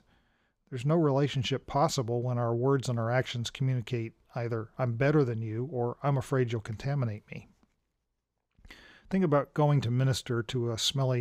There's no relationship possible when our words and our actions communicate either, I'm better than you, or I'm afraid you'll contaminate me. Think about going to minister to a